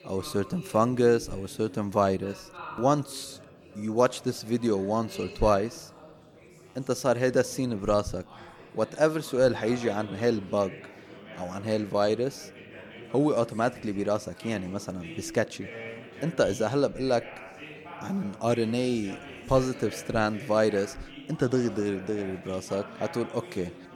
or certain fungus or certain virus once you watch this video once or twice انت صار هذا السين براسك. whatever سؤال حيجي عن هي او عن هي الفيروس هو اوتوماتيكلي براسك يعني مثلا بسكتشي. انت اذا هلا بقول لك عن RNA ار ان اي بوزيتيف ستراند فايروس انت دغري دغري دغري براسك حتقول اوكي